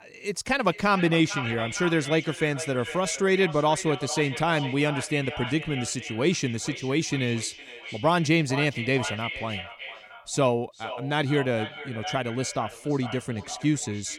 it's kind of a combination here. I'm sure there's Laker fans that are frustrated, but also at the same time, we understand the predicament, of the situation. The situation is LeBron James and Anthony Davis are not playing. So I'm not here to you know try to list off 40 different excuses.